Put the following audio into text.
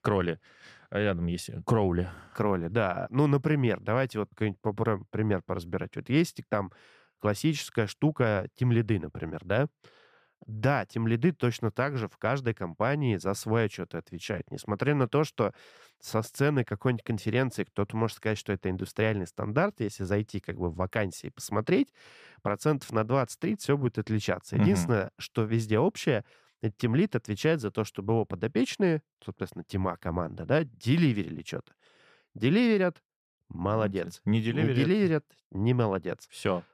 Кроли. А рядом есть кроули. Кроли, да. Ну, например, давайте вот какой-нибудь пример поразбирать. Вот есть там классическая штука Лиды, например, да? Да, тем лиды точно так же в каждой компании за свой отчет отвечают. Несмотря на то, что со сцены какой-нибудь конференции кто-то может сказать, что это индустриальный стандарт, если зайти как бы в вакансии посмотреть, процентов на 20-30 все будет отличаться. Единственное, угу. что везде общее, тем лид отвечает за то, чтобы его подопечные, соответственно, тема команда, да, деливерили что-то. Деливерят, молодец. Не деливерят, не, деливерят, не молодец. Все.